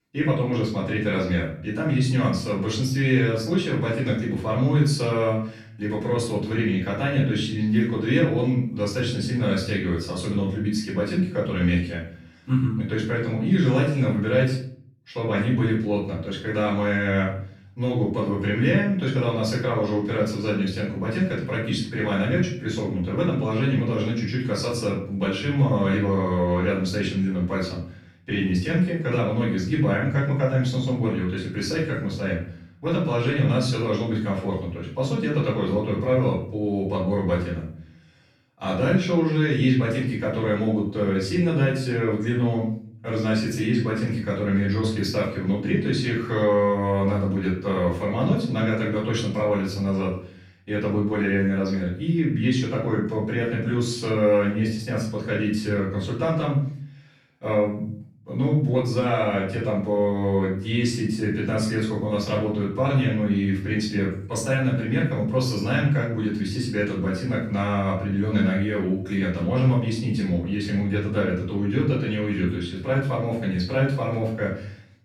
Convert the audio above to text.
и потом уже смотреть размер. И там есть нюанс. В большинстве случаев ботинок либо формуется, либо просто от времени катания, то есть через недельку-две он достаточно сильно растягивается, особенно вот любительские ботинки, которые мягкие. Uh-huh. И, то есть поэтому и желательно выбирать чтобы они были плотно. То есть, когда мы ногу подвыпрямляем, то есть, когда у нас икра уже упирается в заднюю стенку ботинка, это практически прямая нога, чуть присогнутая. В этом положении мы должны чуть-чуть касаться большим, либо рядом стоящим длинным пальцем передней стенки. Когда мы ноги сгибаем, как мы катаемся на сноуборде, вот если представить, как мы стоим, в этом положении у нас все должно быть комфортно. То есть, по сути, это такое золотое правило по подбору ботинок. А дальше уже есть ботинки, которые могут сильно дать в длину, разноситься. Есть ботинки, которые имеют жесткие вставки внутри, то есть их э, надо будет э, формануть, нога тогда точно провалится назад, и это будет более реальный размер. И есть еще такой приятный плюс, э, не стесняться подходить к э, консультантам, э, ну, вот за те там 10-15 лет, сколько у нас работают парни, ну и, в принципе, постоянная примерка, мы просто знаем, как будет вести себя этот ботинок на определенной ноге у клиента. Можем объяснить ему, если ему где-то давят, это уйдет, это не уйдет. То есть исправит формовка, не исправит формовка.